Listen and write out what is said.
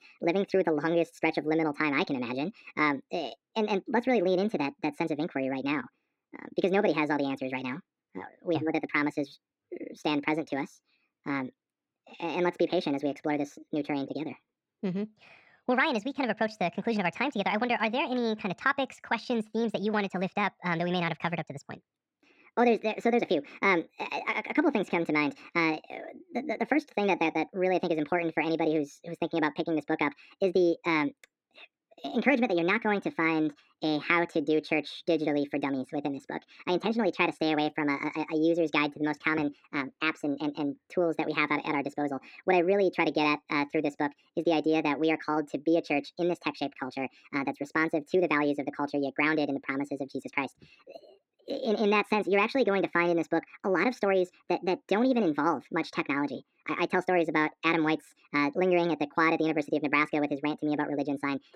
Living through the longest stretch of liminal time I can imagine. Um, and, and let's really lean into that that sense of inquiry right now uh, because nobody has all the answers right now. Uh, we yeah. know that the promises stand present to us. Um, and let's be patient as we explore this new terrain together. Mm hmm. Well, Ryan, as we kind of approach the conclusion of our time together, I wonder: are there any kind of topics, questions, themes that you wanted to lift up um, that we may not have covered up to this point? Oh, there's there so there's a few. Um, a, a couple of things come to mind. Uh, the, the the first thing that that that really I think is important for anybody who's who's thinking about picking this book up is the um, encouragement that you're not going to find. A how to do church digitally for dummies within this book. I intentionally try to stay away from a, a, a user's guide to the most common um, apps and and and tools that we have at, at our disposal. What I really try to get at uh, through this book is the idea that we are called to be a church in this tech shaped culture uh, that's responsive to the values of the culture, yet grounded in the promises of Jesus Christ. In, in that sense, you're actually going to find in this book a lot of stories that that don't even involve much technology. I, I tell stories about Adam White's uh, lingering at the quad at the University of Nebraska with his rant to me about religion sign,